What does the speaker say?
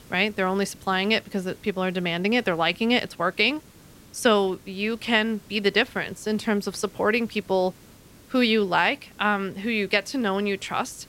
right? They're only supplying it because people are demanding it. They're liking it. It's working. So you can be the difference in terms of supporting people who you like, um, who you get to know and you trust.